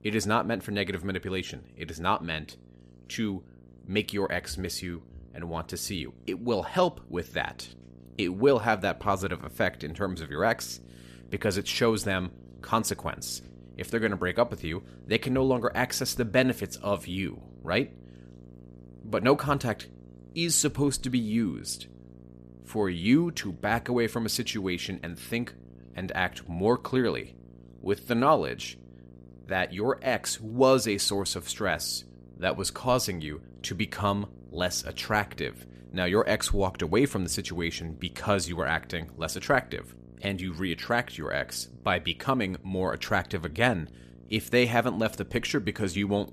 It is not meant for negative manipulation. It is not meant to make your ex miss you and want to see you. It will help with that. It will have that positive effect in terms of your ex because it shows them consequence. If they're going to break up with you, they can no longer access the benefits of you, right? But no contact is supposed to be used for you to back away from a situation and think and act more clearly with the knowledge that your ex was a source of stress that was causing you to become less attractive. Now, your ex walked away from the situation because you were acting less attractive, and you reattract your ex by becoming more attractive again. If they haven't left the picture because you won't